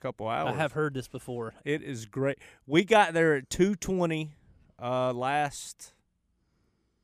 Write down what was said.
couple hours. I have heard this before. It is great. We got there at 2:20 uh last